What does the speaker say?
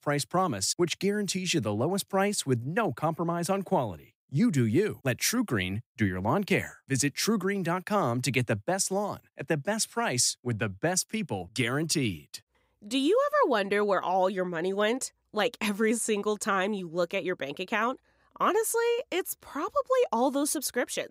price promise, which guarantees you the lowest price with no compromise on quality. You do you. Let True Green do your lawn care. Visit truegreen.com to get the best lawn at the best price with the best people guaranteed. Do you ever wonder where all your money went? Like every single time you look at your bank account, honestly, it's probably all those